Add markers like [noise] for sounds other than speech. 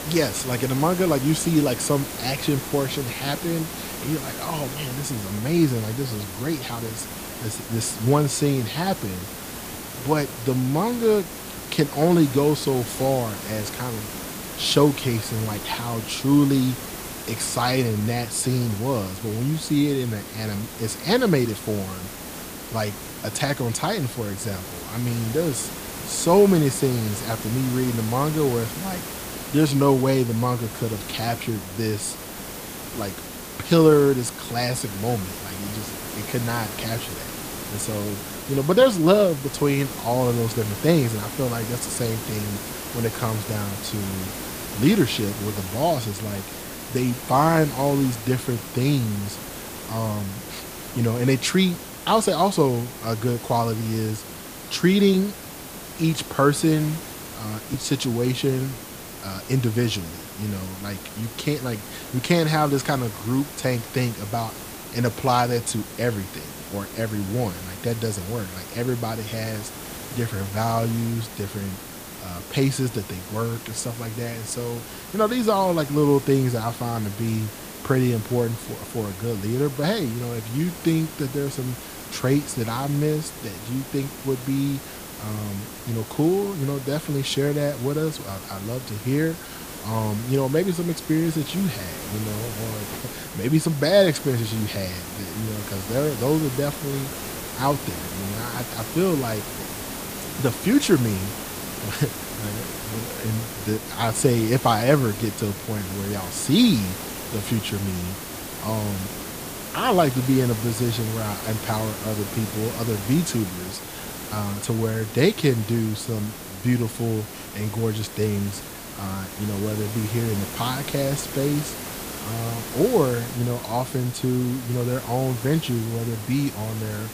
Yes, like in the manga, like you see like some action portion happen and you're like, Oh man, this is amazing! Like this is great, how this this this one scene happened, but the manga can only go so far as kind of showcasing like how truly exciting that scene was. But when you see it in an anime it's animated form, like attack on Titan, for example, I mean there's so many scenes after me reading the manga where it's like there's no way the manga could have captured this like pillar, this classic moment. Like it just it could not capture that. And so, you know, but there's love between all of those different things. And I feel like that's the same thing when it comes down to leadership with the bosses. Like they find all these different things. Um, you know, and they treat, I would say also a good quality is treating each person, uh, each situation. Uh, individually, you know, like you can't like you can't have this kind of group tank think about and apply that to everything or everyone. Like that doesn't work. Like everybody has different values, different uh paces that they work and stuff like that. And so you know these are all like little things that I find to be pretty important for, for a good leader. But hey, you know, if you think that there's some traits that I missed that you think would be um, you know, cool, you know, definitely share that with us. I would love to hear um, you know, maybe some experience that you had, you know, or maybe some bad experiences you had that, you know, because there those are definitely out there. You know, I, I feel like the future me [laughs] and the, I'd say if I ever get to a point where y'all see the future me, um I like to be in a position where I empower other people, other VTubers. Uh, to where they can do some beautiful and gorgeous things, uh, you know, whether it be here in the podcast space, uh, or, you know, off into, you know, their own ventures, whether it be on their